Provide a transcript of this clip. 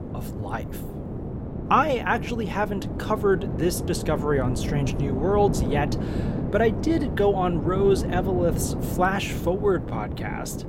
of life. I actually haven't covered this discovery on Strange New Worlds yet, but I did go on Rose Eveleth's Flash Forward podcast